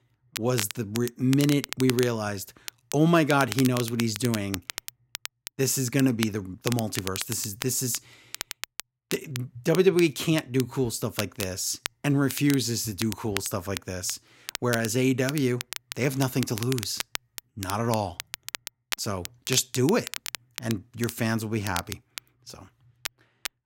was the re- minute we realized. Oh my God, he knows what he's doing. This is going to be the the multiverse. This is this is the, WWE can't do cool stuff like this. And refuses to do cool stuff like this, whereas AEW they have nothing to lose, not at all. So just do it, and your fans will be happy. So,